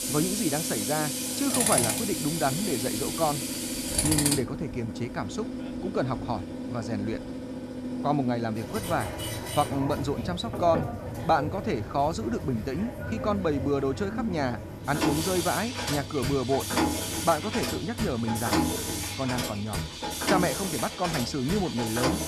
với những gì đang xảy ra chứ không phải là quyết định đúng đắn để dạy dỗ con. Nhưng để có thể kiềm chế cảm xúc cũng cần học hỏi và rèn luyện. Qua một ngày làm việc vất vả hoặc bận rộn chăm sóc con, bạn có thể khó giữ được bình tĩnh khi con bầy bừa đồ chơi khắp nhà, ăn uống rơi vãi, nhà cửa bừa bộn. Bạn có thể tự nhắc nhở mình rằng con đang còn nhỏ, cha mẹ không thể bắt con hành xử như một người lớn